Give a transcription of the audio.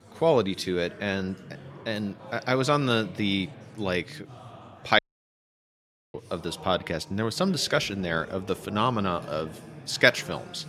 quality to it. And and I was on the the like pilot of this podcast, and there was some discussion there of the phenomena of sketch films,